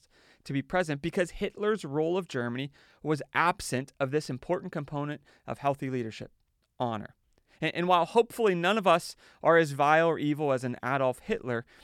to be present because hitler's role of germany was absent of this important component of healthy leadership honor and while hopefully none of us are as vile or evil as an adolf hitler